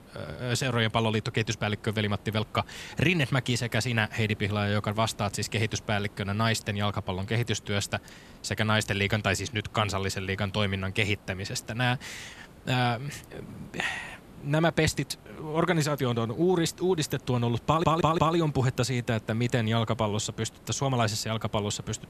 Seurojen Palloliitto, kehityspäällikkö Velimatti Velkka, Rinnetmäki sekä sinä Heidi Pihlaaja, joka vastaat siis kehityspäällikkönä naisten jalkapallon kehitystyöstä sekä naisten liikan tai siis nyt kansallisen liikan toiminnan kehittämisestä. Nämä Nämä pestit Organisaatio on uudistettu, on ollut paljon puhetta siitä, että miten jalkapallossa pystyttäisiin, suomalaisessa jalkapallossa